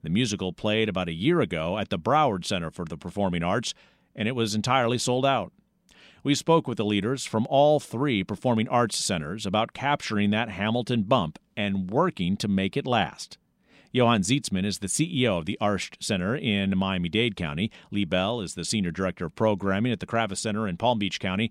The musical played about a year ago at the Broward Center for the Performing Arts, and it was entirely sold out. We spoke with the leaders from all three performing arts centers about capturing that Hamilton bump and working to make it last. Johann Zietzman is the CEO of the Arscht Center in Miami Dade County. Lee Bell is the Senior Director of Programming at the Kravis Center in Palm Beach County.